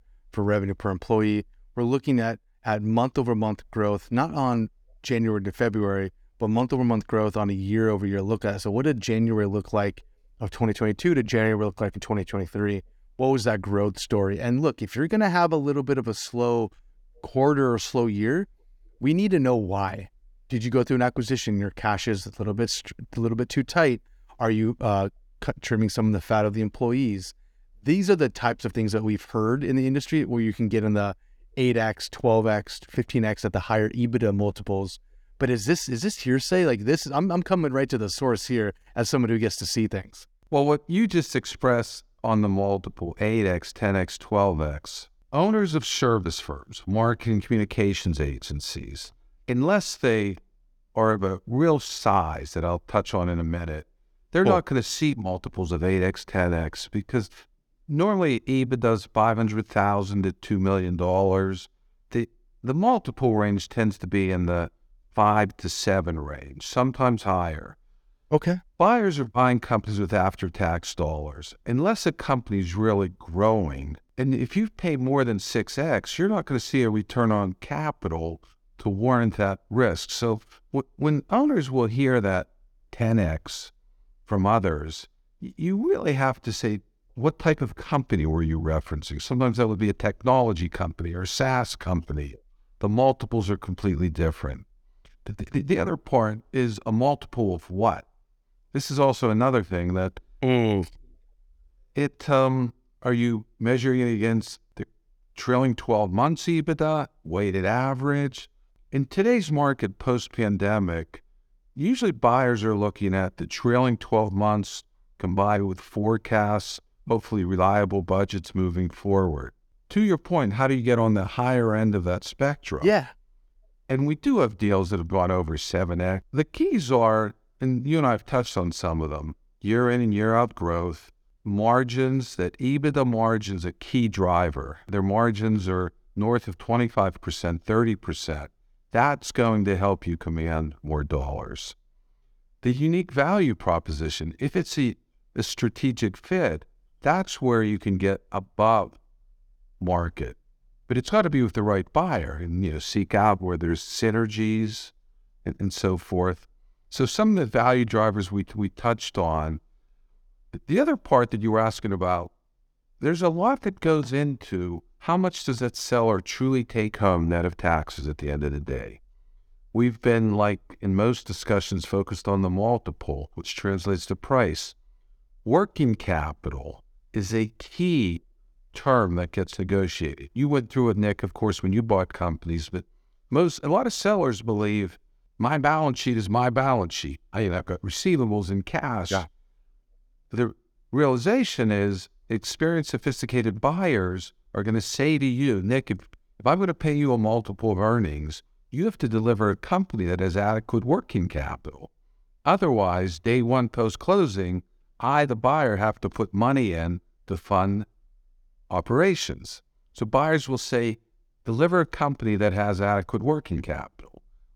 for revenue per employee we're looking at at month over month growth, not on January to February, but month over month growth on a year over year look at. It. So, what did January look like of 2022? Did January look like in 2023? What was that growth story? And look, if you're going to have a little bit of a slow quarter or slow year, we need to know why. Did you go through an acquisition? Your cash is a little bit a little bit too tight. Are you uh, trimming some of the fat of the employees? These are the types of things that we've heard in the industry where you can get in the. Eight x, twelve x, fifteen x at the higher EBITDA multiples. But is this is this hearsay? Like this, I'm, I'm coming right to the source here as someone who gets to see things. Well, what you just express on the multiple eight x, ten x, twelve x, owners of service firms, marketing communications agencies, unless they are of a real size that I'll touch on in a minute, they're well, not going to see multiples of eight x, ten x because. Normally, EBITDA does 500000 to $2 million. The the multiple range tends to be in the five to seven range, sometimes higher. Okay. Buyers are buying companies with after tax dollars, unless a company is really growing. And if you pay more than 6X, you're not going to see a return on capital to warrant that risk. So when owners will hear that 10X from others, you really have to say, what type of company were you referencing? Sometimes that would be a technology company or a SaaS company. The multiples are completely different. The, the, the other part is a multiple of what? This is also another thing that, mm. it, um, are you measuring it against the trailing 12 months EBITDA, weighted average? In today's market post-pandemic, usually buyers are looking at the trailing 12 months combined with forecasts, Hopefully, reliable budgets moving forward. To your point, how do you get on the higher end of that spectrum? Yeah, and we do have deals that have gone over seven X. The keys are, and you and I have touched on some of them: year in and year out growth, margins. That EBITDA margins a key driver. Their margins are north of twenty five percent, thirty percent. That's going to help you command more dollars. The unique value proposition. If it's a, a strategic fit. That's where you can get above market. but it's got to be with the right buyer and you know seek out where there's synergies and, and so forth. So some of the value drivers we, we touched on, the other part that you were asking about, there's a lot that goes into how much does that seller truly take home net of taxes at the end of the day? We've been like in most discussions, focused on the multiple, which translates to price, working capital. Is a key term that gets negotiated. You went through with Nick, of course, when you bought companies, but most a lot of sellers believe my balance sheet is my balance sheet. I mean, I've got receivables and cash. Yeah. The realization is experienced, sophisticated buyers are going to say to you, Nick, if if I'm going to pay you a multiple of earnings, you have to deliver a company that has adequate working capital. Otherwise, day one post closing. I, the buyer, have to put money in to fund operations. So buyers will say, "Deliver a company that has adequate working capital.